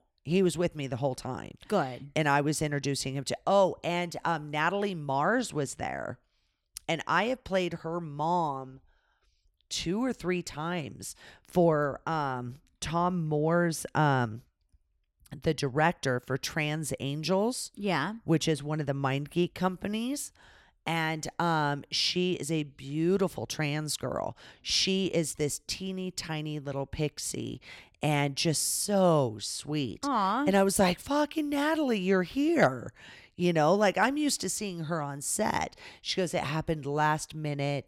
He was with me the whole time. Good. And I was introducing him to oh, and um Natalie Mars was there. And I have played her mom two or three times for um Tom Moore's um the director for Trans Angels. Yeah. Which is one of the mind geek companies. And um she is a beautiful trans girl. She is this teeny tiny little pixie and just so sweet. Aww. And I was like, Fucking Natalie, you're here. You know, like I'm used to seeing her on set. She goes, It happened last minute.